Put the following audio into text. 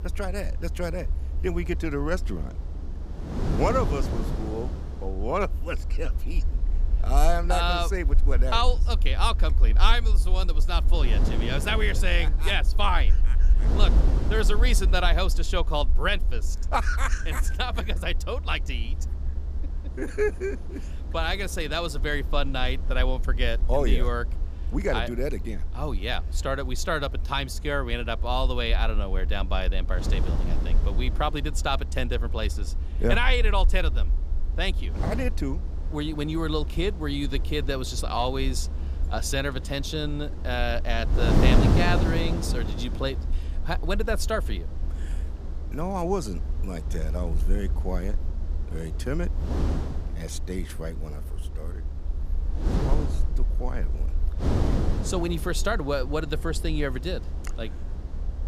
Let's try that. Let's try that. Then we get to the restaurant. One of us was full, but one of us kept eating. I am not uh, gonna say which one. That I'll was. okay, I'll come clean. I'm the one that was not full yet, Jimmy. Is that what you're saying? yes, fine. Look, there is a reason that I host a show called Breakfast. it's not because I don't like to eat. but I gotta say that was a very fun night that I won't forget oh, in yeah. New York. We got to do that again. Oh yeah, started, We started up in Times Square. We ended up all the way I don't know where, down by the Empire State Building, I think. But we probably did stop at ten different places, yeah. and I ate at all ten of them. Thank you. I did too. Were you when you were a little kid? Were you the kid that was just always a center of attention uh, at the family gatherings, or did you play? When did that start for you? No, I wasn't like that. I was very quiet, very timid. I had stage fright when I first started, so I was the quiet one so when you first started what what did the first thing you ever did like